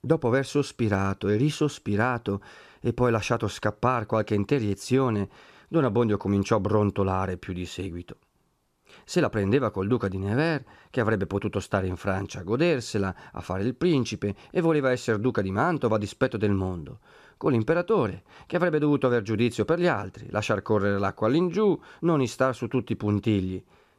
Dopo aver sospirato e risospirato e poi lasciato scappar qualche interiezione, Don Abondio cominciò a brontolare più di seguito. Se la prendeva col duca di Nevers, che avrebbe potuto stare in Francia a godersela, a fare il principe, e voleva essere duca di Mantova a dispetto del mondo, col imperatore, che avrebbe dovuto aver giudizio per gli altri, lasciar correre l'acqua all'ingiù non istar su tutti i puntigli,